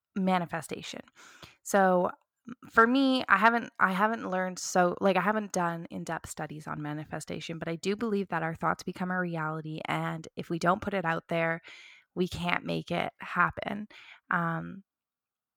manifestation. So, for me, I haven't I haven't learned so like I haven't done in-depth studies on manifestation, but I do believe that our thoughts become a reality and if we don't put it out there, we can't make it happen. Um